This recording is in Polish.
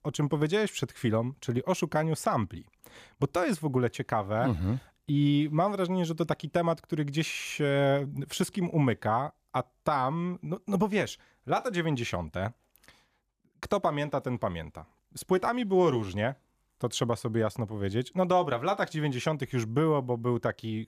o czym powiedziałeś przed chwilą, czyli o szukaniu sampli. Bo to jest w ogóle ciekawe mm-hmm. i mam wrażenie, że to taki temat, który gdzieś się wszystkim umyka, a tam, no, no bo wiesz, lata 90., kto pamięta, ten pamięta. Z płytami było różnie, to trzeba sobie jasno powiedzieć. No dobra, w latach 90. już było, bo był taki